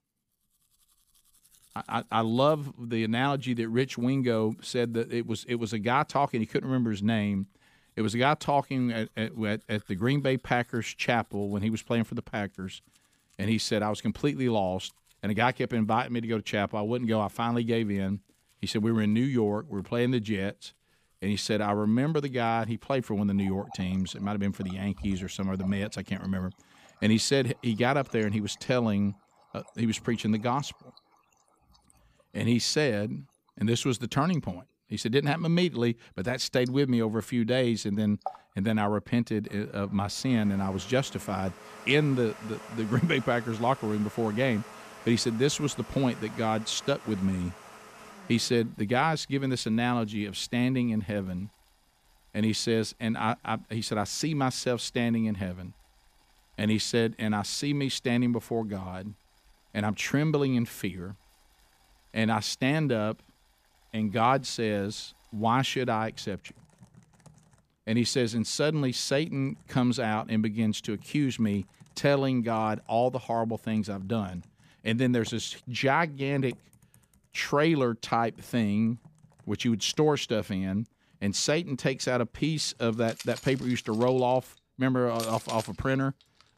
I, I love the analogy that Rich Wingo said that it was it was a guy talking. He couldn't remember his name. It was a guy talking at, at, at the Green Bay Packers Chapel when he was playing for the Packers, and he said, "I was completely lost." And a guy kept inviting me to go to chapel. I wouldn't go. I finally gave in. He said, "We were in New York. We were playing the Jets." And he said, "I remember the guy. He played for one of the New York teams. It might have been for the Yankees or some of the Mets. I can't remember." And he said, "He got up there and he was telling, uh, he was preaching the gospel." And he said, "And this was the turning point." He said, it "Didn't happen immediately, but that stayed with me over a few days." And then, and then I repented of my sin and I was justified in the the, the Green Bay Packers locker room before a game. But he said, "This was the point that God stuck with me." He said, the guy's given this analogy of standing in heaven, and he says, and I, I, he said, I see myself standing in heaven. And he said, and I see me standing before God, and I'm trembling in fear, and I stand up, and God says, why should I accept you? And he says, and suddenly Satan comes out and begins to accuse me, telling God all the horrible things I've done. And then there's this gigantic... Trailer type thing, which you would store stuff in, and Satan takes out a piece of that that paper used to roll off. Remember, off off a printer,